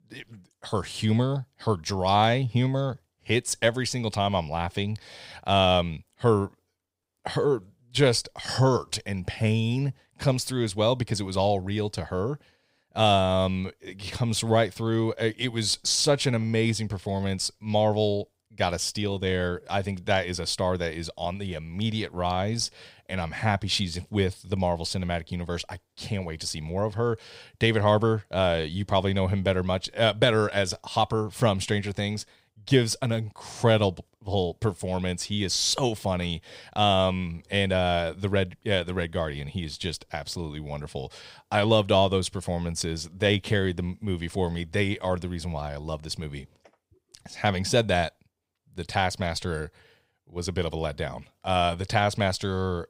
her humor her dry humor hits every single time i'm laughing um her her just hurt and pain comes through as well because it was all real to her um it comes right through it was such an amazing performance marvel Got a steal there. I think that is a star that is on the immediate rise, and I'm happy she's with the Marvel Cinematic Universe. I can't wait to see more of her. David Harbor, uh, you probably know him better much uh, better as Hopper from Stranger Things, gives an incredible performance. He is so funny, um, and uh, the red yeah, the Red Guardian, he is just absolutely wonderful. I loved all those performances. They carried the movie for me. They are the reason why I love this movie. Having said that. The Taskmaster was a bit of a letdown. Uh, the Taskmaster